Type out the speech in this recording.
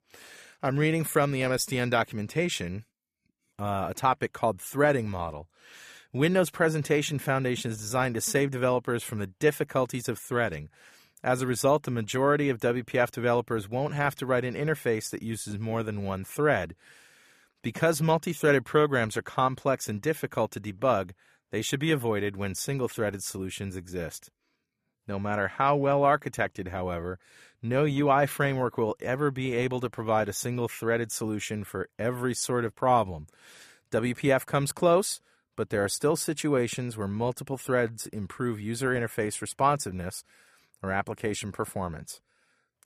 I'm reading from the MSDN documentation, uh, a topic called Threading Model. Windows Presentation Foundation is designed to save developers from the difficulties of threading. As a result, the majority of WPF developers won't have to write an interface that uses more than one thread. Because multi threaded programs are complex and difficult to debug, they should be avoided when single threaded solutions exist. No matter how well architected, however, no UI framework will ever be able to provide a single threaded solution for every sort of problem. WPF comes close, but there are still situations where multiple threads improve user interface responsiveness. Or application performance.